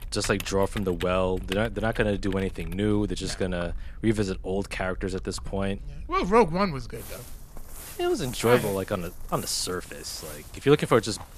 just like draw from the well. They're not they're not gonna do anything new. They're just yeah. gonna revisit old characters at this point. Yeah. Well, Rogue One was good though. It was enjoyable, I, like on the on the surface. Like if you're looking for just